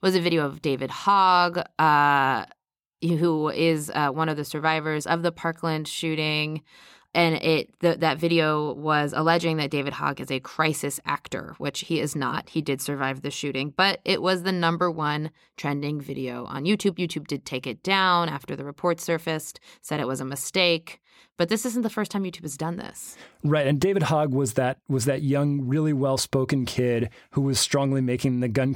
was a video of David Hogg, uh, who is uh, one of the survivors of the Parkland shooting. And it, the, that video was alleging that David Hogg is a crisis actor, which he is not. He did survive the shooting, but it was the number one trending video on YouTube. YouTube did take it down after the report surfaced, said it was a mistake. But this isn't the first time YouTube has done this. Right. And David Hogg was that, was that young, really well spoken kid who was strongly making the gun